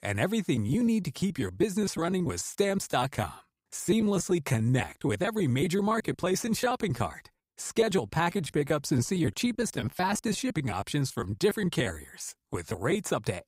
and everything you need to keep your business running with Stamps.com seamlessly connect with every major marketplace and shopping cart. Schedule package pickups and see your cheapest and fastest shipping options from different carriers. With rates up to